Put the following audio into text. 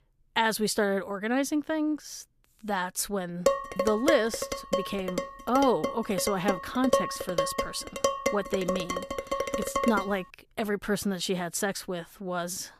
as we started organizing things, that's when the list became oh, okay, so I have context for this person, what they mean. It's not like every person that she had sex with was.